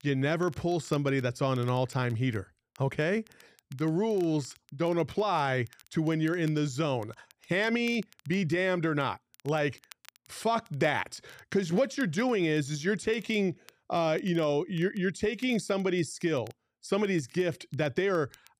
you never pull somebody that's on an all-time heater okay the rules don't apply to when you're in the zone. Hammy be damned or not. Like, fuck that. Cause what you're doing is, is you're taking uh, you know, you you're taking somebody's skill, somebody's gift that they are